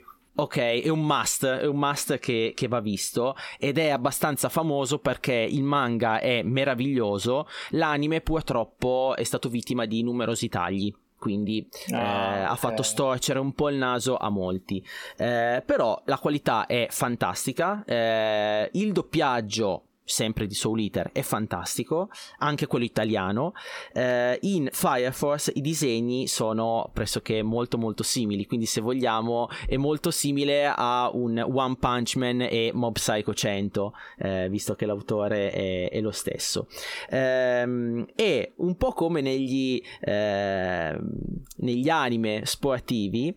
Ok, è un must, è un must che, che va visto, ed è abbastanza famoso perché il manga è meraviglioso, l'anime purtroppo è stato vittima di numerosi tagli, quindi oh, eh, okay. ha fatto storcere un po' il naso a molti. Eh, però la qualità è fantastica, eh, il doppiaggio sempre di Soul Eater è fantastico, anche quello italiano, Uh, in Fire Force i disegni sono pressoché molto molto simili, quindi se vogliamo è molto simile a un One Punch Man e Mob Psycho 100, uh, visto che l'autore è, è lo stesso. Um, e un po' come negli, uh, negli anime sportivi,